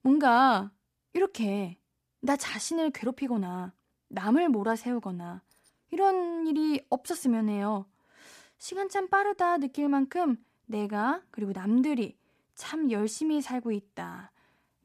뭔가 이렇게 나 자신을 괴롭히거나 남을 몰아세우거나 이런 일이 없었으면 해요. 시간 참 빠르다 느낄 만큼 내가 그리고 남들이 참 열심히 살고 있다.